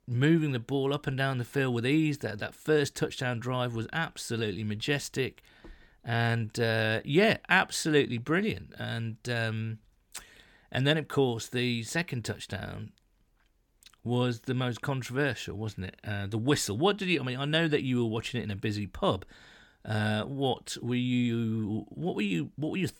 m- moving the ball up and down the field with ease that that first touchdown drive was absolutely majestic and uh, yeah, absolutely brilliant. And um, and then, of course, the second touchdown was the most controversial, wasn't it? Uh, the whistle. What did you? I mean, I know that you were watching it in a busy pub. Uh, what were you? What were you? What were your